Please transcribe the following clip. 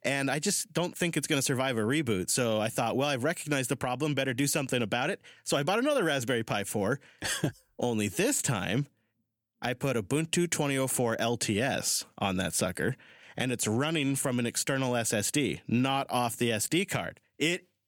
And I just don't think it's going to survive a reboot. So I thought, well, I've recognized the problem, better do something about it. So I bought another Raspberry Pi 4, only this time I put Ubuntu 2004 LTS on that sucker. And it's running from an external SSD, not off the SD card. It